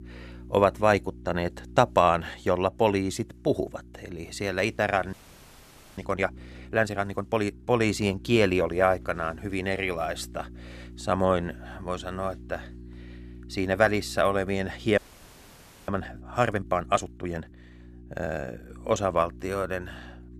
ovat vaikuttaneet tapaan, jolla poliisit puhuvat. Eli siellä Itärannikon ja Länsirannikon poli, poliisien kieli oli aikanaan hyvin erilaista. Samoin voi sanoa, että siinä välissä olevien hieman harvempaan asuttujen ö, osavaltioiden